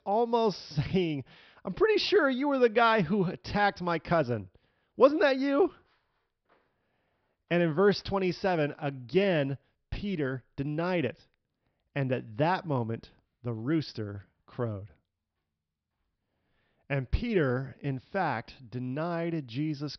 almost saying, I'm pretty sure you were the guy who attacked my cousin. Wasn't that you? And in verse 27, again, Peter denied it. And at that moment, the rooster crowed. And Peter, in fact, denied Jesus